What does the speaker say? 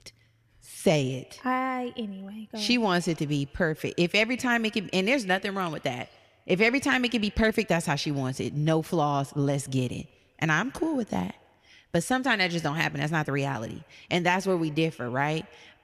say it Hi, anyway she ahead. wants it to be perfect if every time it can and there's nothing wrong with that if every time it can be perfect that's how she wants it no flaws let's get it and i'm cool with that but sometimes that just don't happen that's not the reality and that's where we differ right